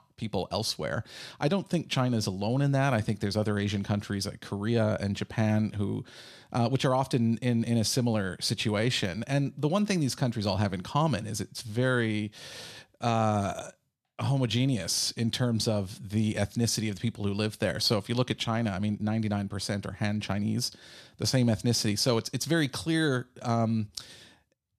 People elsewhere. I don't think China is alone in that. I think there's other Asian countries like Korea and Japan who, uh, which are often in in a similar situation. And the one thing these countries all have in common is it's very uh, homogeneous in terms of the ethnicity of the people who live there. So if you look at China, I mean, ninety nine percent are Han Chinese, the same ethnicity. So it's it's very clear. Um,